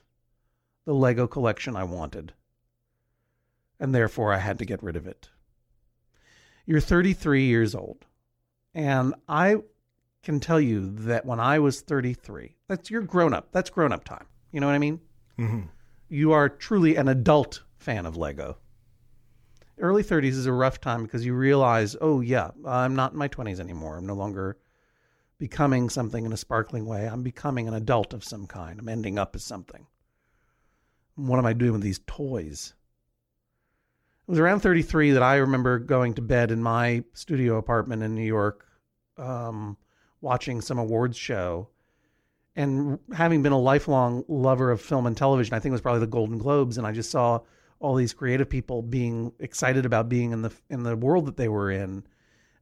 the Lego collection I wanted. And therefore, I had to get rid of it. You're 33 years old. And I can tell you that when I was 33, that's your grown up, that's grown up time. You know what I mean? Mm-hmm. You are truly an adult fan of Lego. Early 30s is a rough time because you realize, oh, yeah, I'm not in my 20s anymore. I'm no longer becoming something in a sparkling way. I'm becoming an adult of some kind, I'm ending up as something. And what am I doing with these toys? It was around 33 that I remember going to bed in my studio apartment in New York, um, watching some awards show, and having been a lifelong lover of film and television, I think it was probably the Golden Globes, and I just saw all these creative people being excited about being in the in the world that they were in,